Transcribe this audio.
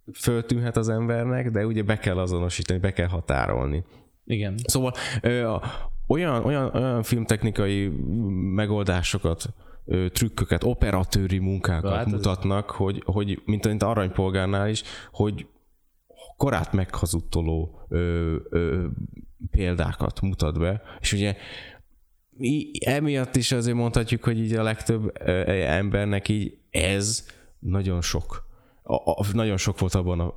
föltűnhet az embernek, de ugye be kell azonosítani, be kell határolni. Igen. Szóval olyan, olyan, olyan filmtechnikai megoldásokat trükköket, operatőri munkákat hát, mutatnak, ez... hogy, hogy mint az aranypolgárnál is, hogy korát meghazuttoló példákat mutat be. És ugye. emiatt is azért mondhatjuk, hogy így a legtöbb embernek így ez nagyon sok a, a, nagyon sok volt abban a,